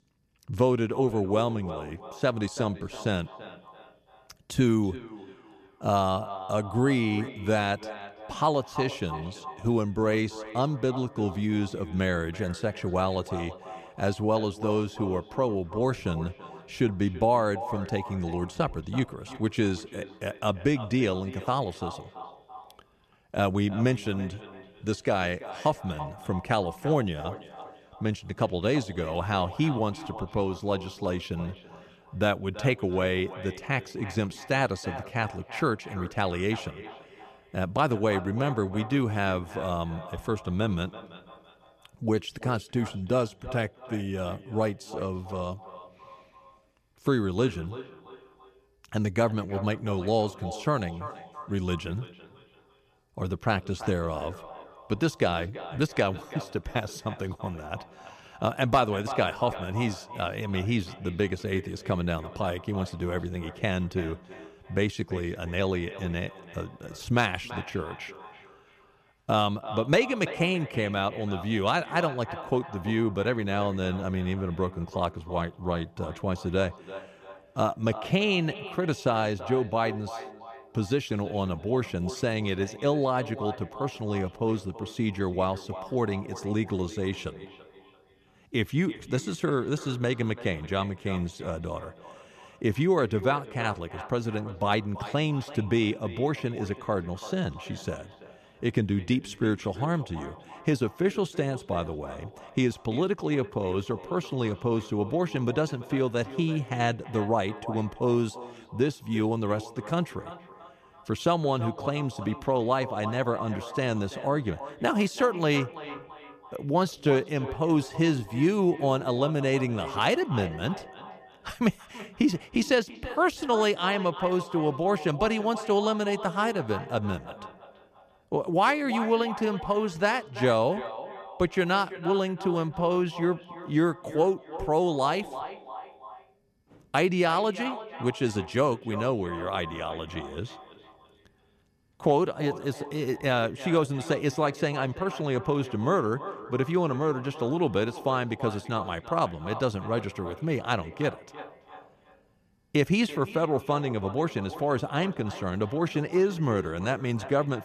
voted overwhelmingly 70-some percent to uh, agree that politicians who embrace unbiblical views of marriage and sexuality as well as those who are pro-abortion should be barred from taking the lord's supper the eucharist which is a, a big deal in catholicism uh, we mentioned this guy huffman from california mentioned a couple of days ago how he wants to propose legislation that would take away the tax exempt status of the Catholic Church in retaliation. Uh, by the way, remember we do have um, a First Amendment, which the Constitution does protect the uh, rights of uh, free religion, and the government will make no laws concerning religion or the practice thereof. But this guy, this guy wants to pass something on that. Uh, and by the way, this guy huffman, he's, uh, i mean, he's the biggest atheist coming down the pike. he wants to do everything he can to basically annihilate and uh, smash the church. Um, but megan mccain came out on the view. I, I don't like to quote the view, but every now and then, i mean, even a broken clock is white, right uh, twice a day. Uh, mccain criticized joe biden's position on abortion, saying it is illogical to personally oppose the procedure while supporting its legalization. If you this is her this is Megan McCain John McCain's uh, daughter if you are a devout catholic as president biden claims to be abortion is a cardinal sin she said it can do deep spiritual harm to you his official stance by the way he is politically opposed or personally opposed to abortion but doesn't feel that he had the right to impose this view on the rest of the country for someone who claims to be pro life i never understand this argument now he certainly wants to impose his view on eliminating the Hyde Amendment. I mean he's, he says personally I am opposed to abortion, but he wants to eliminate the Hyde Amendment. Why are you willing to impose that, Joe, but you're not willing to impose your your quote pro-life ideology, which is a joke. We know where your ideology is. Quote, it's, it, uh, she goes on to say, it's like saying, I'm personally opposed to murder, but if you want to murder just a little bit, it's fine because it's not my problem. It doesn't register with me. I don't get it. If he's for federal funding of abortion, as far as I'm concerned, abortion is murder, and that means government